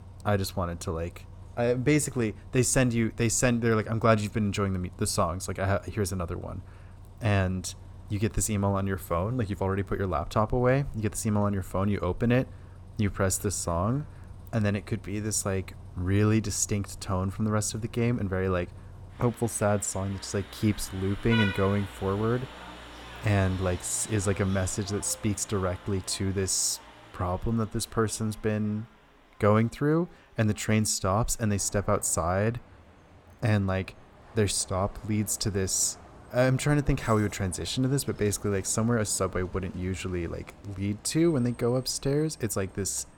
I just wanted to like, I basically, they send you, they send, they're like, I'm glad you've been enjoying the, me- the songs. Like, I ha- here's another one. And you get this email on your phone. Like you've already put your laptop away. You get this email on your phone. You open it. You press this song. And then it could be this like really distinct tone from the rest of the game and very like hopeful, sad song that just like keeps looping and going forward and like is like a message that speaks directly to this problem that this person's been going through. And the train stops and they step outside and like their stop leads to this. I'm trying to think how we would transition to this, but basically, like somewhere a subway wouldn't usually like lead to when they go upstairs. It's like this